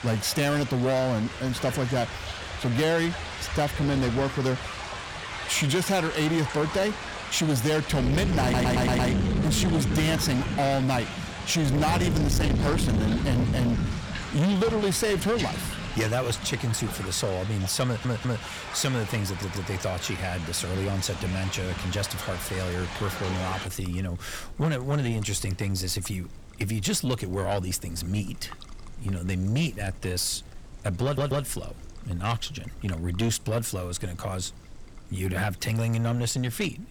like staring at the wall and, and stuff like that. So Gary, Steph come in, they work with her. She just had her 80th birthday. She was there till midnight and she was dancing all night. She's not even the same person. and, and, and you literally saved her life. Yeah, that was chicken soup for the soul. I mean, some of, some of the things that they thought she had, this early onset dementia, congestive heart failure, peripheral neuropathy, you know, one of, one of the interesting things is if you, if you just look at where all these things meet, you know, they meet at this, at blood flow and oxygen. You know, reduced blood flow is going to cause you to have tingling and numbness in your feet.